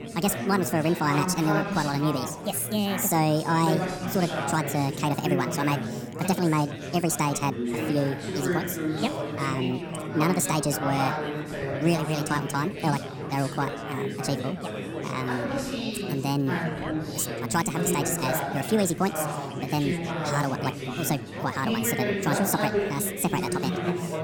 I guess mine was for a rimfire match and there were quite a lot of newbies. Yes. Yes. Yeah, so I sort of tried to cater for everyone. So I made, okay. I definitely made every stage had a few easy points. Yep. Um, none of the stages were really, really tight on time. They mm-hmm. were like, they're all quite um, achievable. Yep. Um, and then the st- I tried to have the stages as there are a few easy points, but then harder like also quite harder ones. So then try and sure. separate uh, separate that top end. Yep.